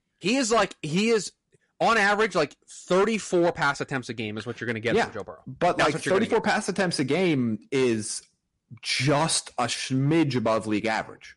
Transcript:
He is like he is on average, like thirty-four pass attempts a game is what you're gonna get yeah, from Joe Burrow. But That's like thirty-four pass get. attempts a game is just a smidge above league average.